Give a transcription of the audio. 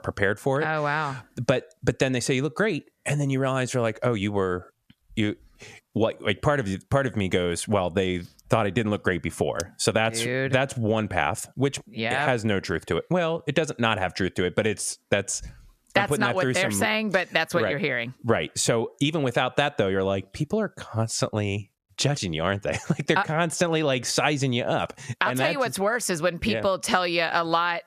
prepared for it. Oh wow! But but then they say you look great, and then you realize you're like, oh, you were you. What like part of part of me goes, well, they thought I didn't look great before, so that's Dude. that's one path which yep. has no truth to it. Well, it doesn't not have truth to it, but it's that's that's I'm not that what they're some, saying, but that's what right, you're hearing. Right. So even without that though, you're like people are constantly. Judging you, aren't they? Like they're uh, constantly like sizing you up. I'll and tell you what's worse is when people yeah. tell you a lot